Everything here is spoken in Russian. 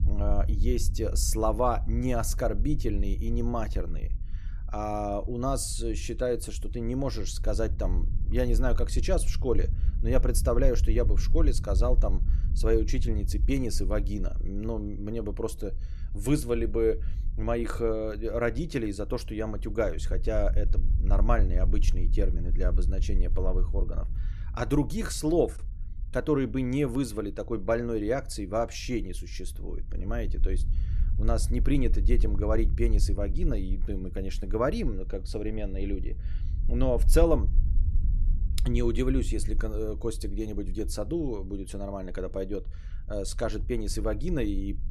есть слова неоскорбительные и не матерные. А у нас считается, что ты не можешь сказать там, я не знаю, как сейчас в школе, но я представляю, что я бы в школе сказал там своей учительнице пенис и вагина. Но ну, мне бы просто вызвали бы моих родителей за то, что я матюгаюсь. Хотя это нормальные обычные термины для обозначения половых органов. А других слов которые бы не вызвали такой больной реакции, вообще не существует, понимаете? То есть, у нас не принято детям говорить пенис и вагина. И мы, конечно, говорим, как современные люди. Но в целом, не удивлюсь, если Костя где-нибудь в детсаду, будет все нормально, когда пойдет, скажет пенис и вагина, и,